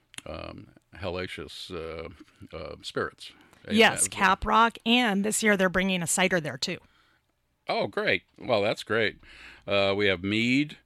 hellacious uh, uh, spirits. Yes, Cap Rock, well. and this year they're bringing a cider there too. Oh, great! Well, that's great. Uh, we have mead,